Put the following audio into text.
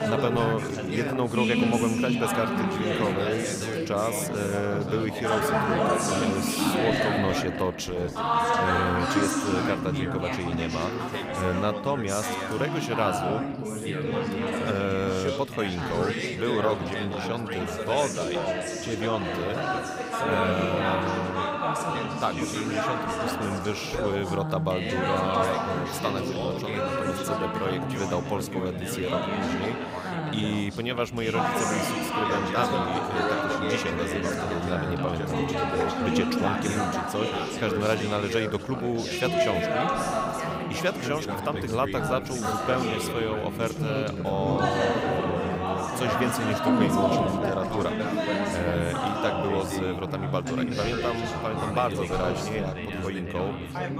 e, na pewno, jedyną grą, w jaką mogłem grać bez karty dźwiękowej, wówczas e, były Heroesy Trójka, które miały słodko w nosie to, czy, e, czy jest karta dźwiękowa, czy jej nie ma. E, natomiast któregoś razu, e, pod choinką, był rok 90, bodaj 9. Eee, tak, bo w 98 wyszły Wrota Baldura w Stanach Zjednoczonych, natomiast CD Projekt wydał polską edycję rok później i ponieważ moi rodzice byli subskrybentami, tak to się dzisiaj nazywa wtedy, nawet nie pamiętam, czy to było bycie członkiem, czy coś, w każdym razie należeli do klubu Świat Książki i Świat Książki w tamtych latach zaczął uzupełniać swoją ofertę o... Eee, Coś więcej niż tylko i wyłącznie literatura. I tak było z wrotami Baldura. I pamiętam, pamiętam bardzo wyraźnie, jak pod choinką